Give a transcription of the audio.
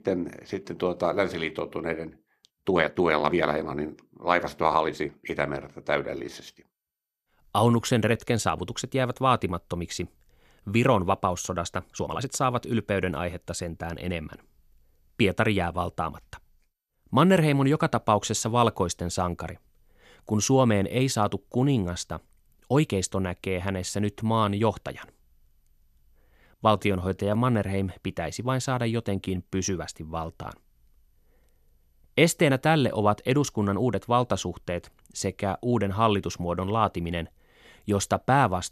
sitten tuota tue, tuella vielä heillä, niin laivastoa hallitsi Itämerta täydellisesti. Aunuksen retken saavutukset jäävät vaatimattomiksi. Viron vapaussodasta suomalaiset saavat ylpeyden aihetta sentään enemmän. Pietari jää valtaamatta. Mannerheim on joka tapauksessa valkoisten sankari. Kun Suomeen ei saatu kuningasta, oikeisto näkee hänessä nyt maan johtajan. Valtionhoitaja Mannerheim pitäisi vain saada jotenkin pysyvästi valtaan. Esteenä tälle ovat eduskunnan uudet valtasuhteet sekä uuden hallitusmuodon laatiminen, josta